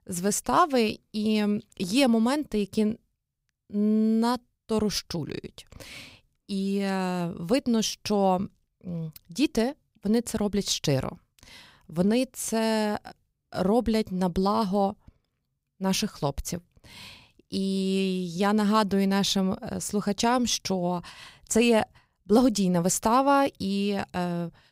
з вистави. І є моменти, які надто розчулюють. І видно, що діти вони це роблять щиро. Вони це. Роблять на благо наших хлопців. І я нагадую нашим слухачам, що це є благодійна вистава, і